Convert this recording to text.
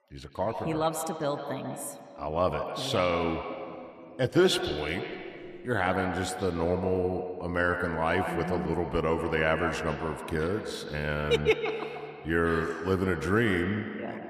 He's a carpenter. He loves to build things. I love it. Yeah. So, at this point. You're having just the normal American life mm-hmm. with a little bit over the average number of kids, and yeah. you're living a dream.